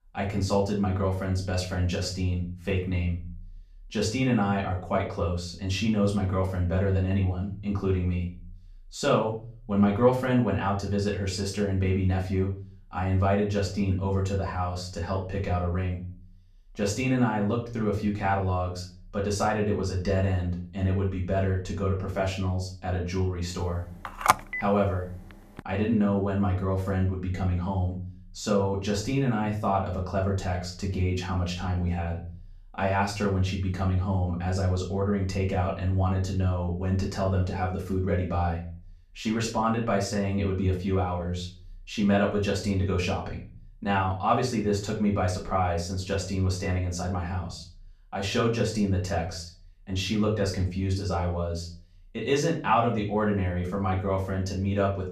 I consulted my girlfriend's best friend Justine, fake name. Justine and I are quite close, and she knows my girlfriend better than anyone, including me. So, when my girlfriend went out to visit her sister and baby nephew, I invited Justine over to the house to help pick out a ring. Justine and I looked through a few catalogs, but decided it was a dead end and it would be better to go to professionals at a jewelry store. However, I didn't know when my girlfriend would be coming home, so Justine and I thought of a clever text to gauge how much time we had. I asked her when she'd be coming home as I was ordering takeout and wanted to know when to tell them to have the food ready by. She responded by saying it would be a few hours. She met up with Justine to go shopping. Now, obviously, this took me by surprise since Justine was standing inside my house. I showed Justine the text, and she looked as confused as I was. It isn't out of the ordinary for my girlfriend to meet up with